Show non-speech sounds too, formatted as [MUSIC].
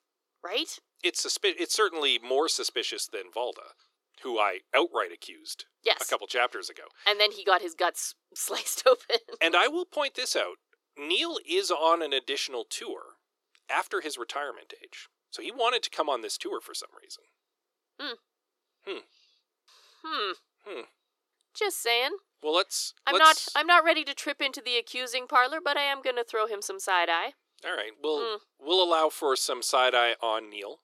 right? It's suspicious it's certainly more suspicious than Valda, who I outright accused yes. a couple chapters ago. And then he got his guts sliced open. [LAUGHS] and I will point this out. Neil is on an additional tour after his retirement age. So he wanted to come on this tour for some reason. Hmm. Hmm. Hmm. Hmm. Just saying. Well, let's. I'm let's... not. I'm not ready to trip into the accusing parlor, but I am going to throw him some side eye. All right, we'll, mm. we'll allow for some side eye on Neil